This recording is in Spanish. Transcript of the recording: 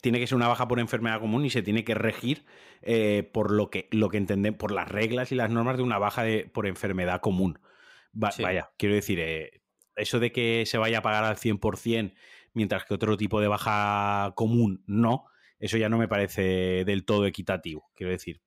tiene que ser una baja por enfermedad común y se tiene que regir eh, por lo que lo que entendemos, por las reglas y las normas de una baja de, por enfermedad común Va, sí. vaya quiero decir eh, eso de que se vaya a pagar al 100% mientras que otro tipo de baja común no eso ya no me parece del todo equitativo. Quiero decir.